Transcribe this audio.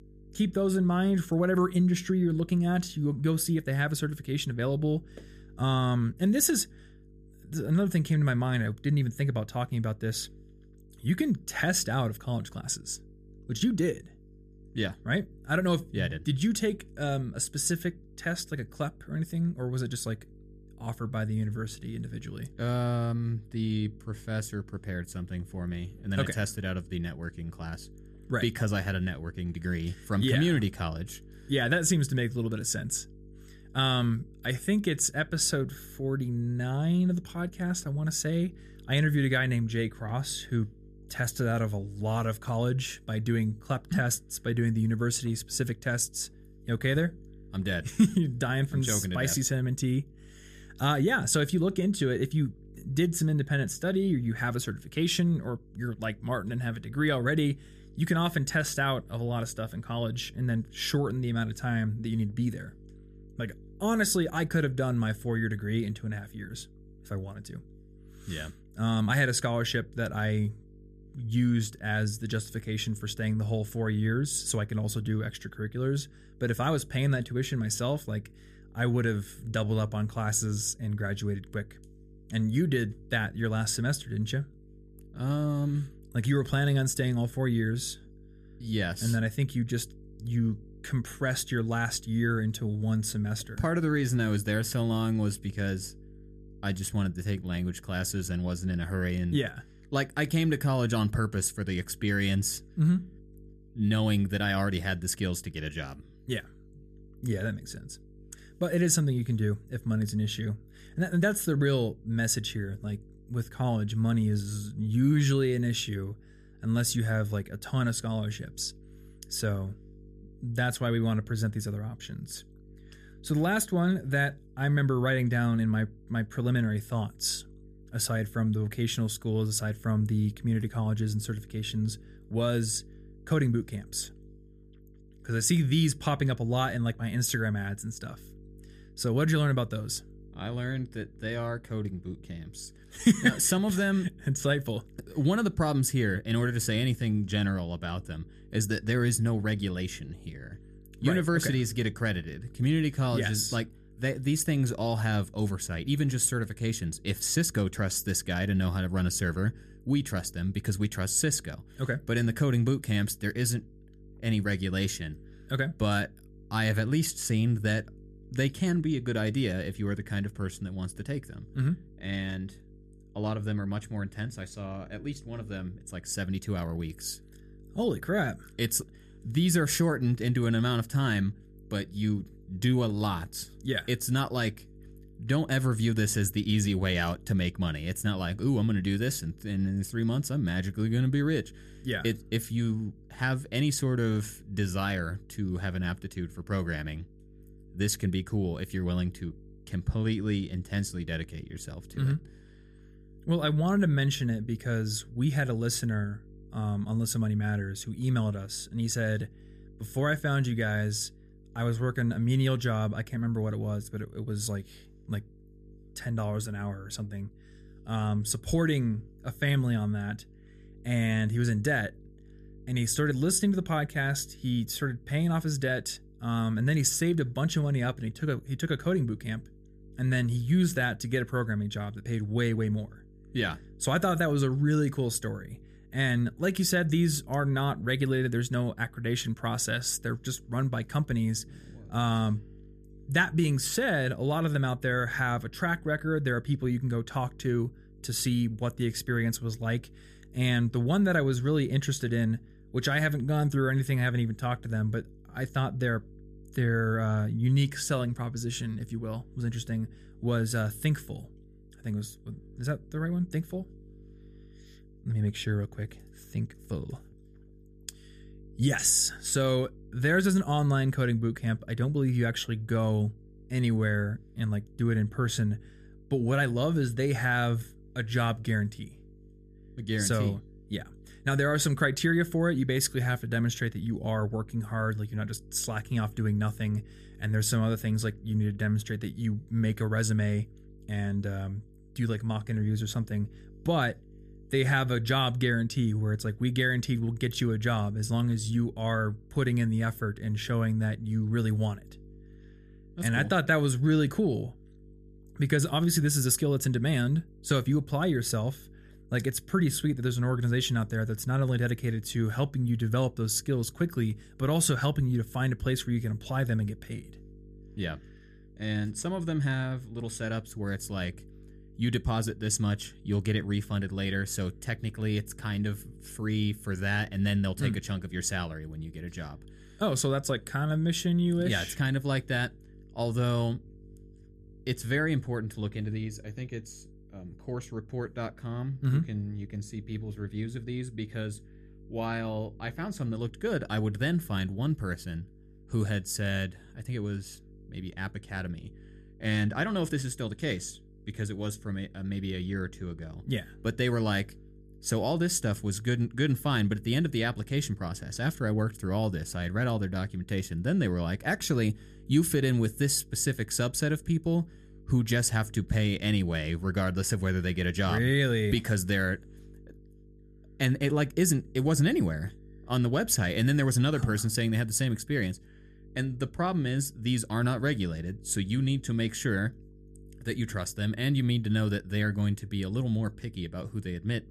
keep those in mind for whatever industry you're looking at you go see if they have a certification available um and this is another thing came to my mind I didn't even think about talking about this you can test out of college classes which you did yeah right I don't know if yeah I did. did you take um, a specific test like a clep or anything or was it just like offered by the university individually? Um, the professor prepared something for me and then okay. I tested out of the networking class right. because I had a networking degree from yeah. community college. Yeah, that seems to make a little bit of sense. Um, I think it's episode 49 of the podcast, I wanna say. I interviewed a guy named Jay Cross who tested out of a lot of college by doing CLEP tests, by doing the university specific tests. You okay there? I'm dead. You're Dying from spicy cinnamon tea. Uh, yeah so if you look into it if you did some independent study or you have a certification or you're like martin and have a degree already you can often test out of a lot of stuff in college and then shorten the amount of time that you need to be there like honestly i could have done my four year degree in two and a half years if i wanted to yeah um, i had a scholarship that i used as the justification for staying the whole four years so i can also do extracurriculars but if i was paying that tuition myself like I would have doubled up on classes and graduated quick. And you did that your last semester, didn't you? Um, like you were planning on staying all four years. Yes. And then I think you just you compressed your last year into one semester. Part of the reason I was there so long was because I just wanted to take language classes and wasn't in a hurry. And yeah, like I came to college on purpose for the experience, mm-hmm. knowing that I already had the skills to get a job. Yeah. Yeah, that makes sense. But it is something you can do if money's an issue. And, that, and that's the real message here. Like with college, money is usually an issue unless you have like a ton of scholarships. So that's why we want to present these other options. So the last one that I remember writing down in my, my preliminary thoughts, aside from the vocational schools, aside from the community colleges and certifications, was coding boot camps. Because I see these popping up a lot in like my Instagram ads and stuff. So what did you learn about those? I learned that they are coding boot camps. now, some of them insightful. One of the problems here, in order to say anything general about them, is that there is no regulation here. Right. Universities okay. get accredited. Community colleges, yes. like they, these things, all have oversight. Even just certifications. If Cisco trusts this guy to know how to run a server, we trust them because we trust Cisco. Okay. But in the coding boot camps, there isn't any regulation. Okay. But I have at least seen that. They can be a good idea if you are the kind of person that wants to take them, mm-hmm. and a lot of them are much more intense. I saw at least one of them; it's like seventy-two hour weeks. Holy crap! It's these are shortened into an amount of time, but you do a lot. Yeah, it's not like don't ever view this as the easy way out to make money. It's not like ooh, I'm going to do this, and, th- and in three months I'm magically going to be rich. Yeah, it, if you have any sort of desire to have an aptitude for programming. This can be cool if you're willing to completely intensely dedicate yourself to mm-hmm. it well, I wanted to mention it because we had a listener um on Listen Money Matters who emailed us, and he said, "Before I found you guys, I was working a menial job. I can't remember what it was, but it, it was like like ten dollars an hour or something um, supporting a family on that, and he was in debt, and he started listening to the podcast, he started paying off his debt. Um, and then he saved a bunch of money up and he took a he took a coding bootcamp and then he used that to get a programming job that paid way way more. Yeah. So I thought that was a really cool story. And like you said these are not regulated, there's no accreditation process. They're just run by companies. Um that being said, a lot of them out there have a track record. There are people you can go talk to to see what the experience was like. And the one that I was really interested in, which I haven't gone through or anything, I haven't even talked to them, but i thought their their uh, unique selling proposition if you will was interesting was uh, thinkful i think it was is that the right one thinkful let me make sure real quick thinkful yes so theirs is an online coding bootcamp i don't believe you actually go anywhere and like do it in person but what i love is they have a job guarantee a guarantee so, yeah. Now there are some criteria for it. You basically have to demonstrate that you are working hard, like you're not just slacking off doing nothing. And there's some other things like you need to demonstrate that you make a resume and um, do like mock interviews or something. But they have a job guarantee where it's like we guarantee we'll get you a job as long as you are putting in the effort and showing that you really want it. That's and cool. I thought that was really cool because obviously this is a skill that's in demand. So if you apply yourself like it's pretty sweet that there's an organization out there that's not only dedicated to helping you develop those skills quickly but also helping you to find a place where you can apply them and get paid yeah and some of them have little setups where it's like you deposit this much you'll get it refunded later so technically it's kind of free for that and then they'll take mm-hmm. a chunk of your salary when you get a job oh so that's like kind of mission you yeah it's kind of like that although it's very important to look into these i think it's um course report.com mm-hmm. you can you can see people's reviews of these because while I found some that looked good I would then find one person who had said I think it was maybe App Academy and I don't know if this is still the case because it was from a, uh, maybe a year or two ago. Yeah. But they were like so all this stuff was good and, good and fine but at the end of the application process after I worked through all this I had read all their documentation then they were like actually you fit in with this specific subset of people who just have to pay anyway regardless of whether they get a job really because they're and it like isn't it wasn't anywhere on the website and then there was another person saying they had the same experience and the problem is these are not regulated so you need to make sure that you trust them and you need to know that they are going to be a little more picky about who they admit